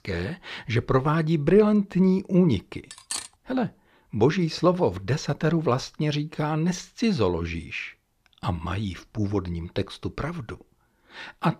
že provádí brilantní úniky. Hele, boží slovo v desateru vlastně říká nescizoložíš. A mají v původním textu pravdu. A